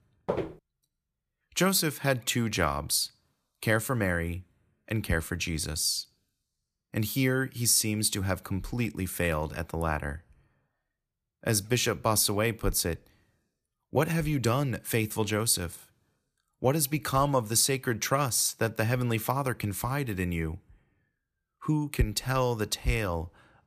Joseph had two jobs, care for Mary and care for Jesus. And here he seems to have completely failed at the latter as bishop bossuet puts it what have you done faithful joseph what has become of the sacred trust that the heavenly father confided in you who can tell the tale